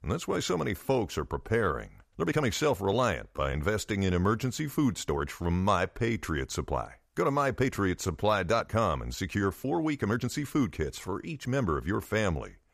and that's why so many folks are preparing. They're becoming self reliant by investing in emergency food storage from My Patriot Supply. Go to MyPatriotsupply.com and secure four week emergency food kits for each member of your family.